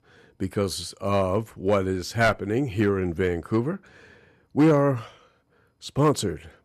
because of what is happening here in Vancouver, we are sponsored